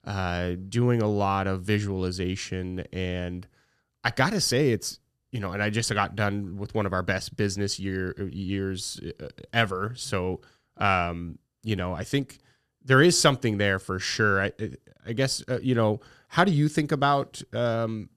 doing a lot of visualization, and I gotta say, it's you know, and I just got done with one of our best business year years ever. So, um, you know, I think there is something there for sure. I I guess uh, you know, how do you think about? Um,